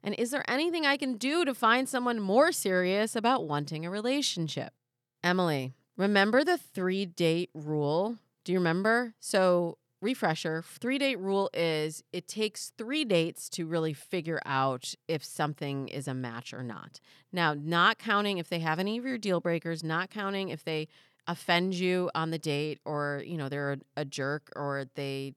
And is there anything I can do to find someone more serious about wanting a relationship? Emily, remember the three date rule? Do you remember? So, refresher three date rule is it takes three dates to really figure out if something is a match or not. Now, not counting if they have any of your deal breakers, not counting if they offend you on the date or you know they're a jerk or they